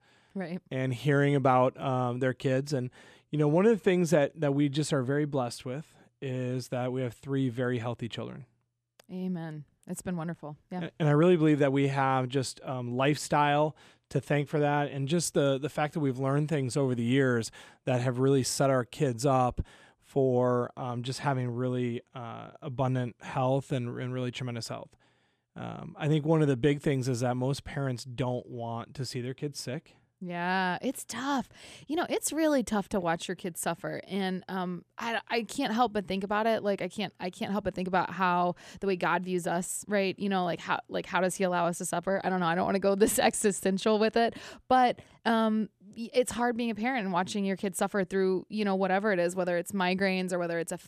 right? And hearing about um, their kids, and you know, one of the things that that we just are very blessed with is that we have three very healthy children. Amen it's been wonderful yeah. and i really believe that we have just um, lifestyle to thank for that and just the, the fact that we've learned things over the years that have really set our kids up for um, just having really uh, abundant health and, and really tremendous health um, i think one of the big things is that most parents don't want to see their kids sick yeah it's tough you know it's really tough to watch your kids suffer and um I, I can't help but think about it like i can't i can't help but think about how the way god views us right you know like how like how does he allow us to suffer i don't know i don't want to go this existential with it but um it's hard being a parent and watching your kids suffer through, you know, whatever it is whether it's migraines or whether it's a